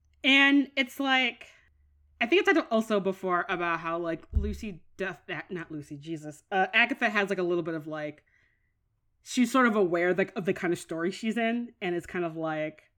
And it's like, I think I talked also before about how like Lucy death not Lucy, Jesus. Uh, Agatha has like a little bit of like she's sort of aware like of the kind of story she's in, and it's kind of like,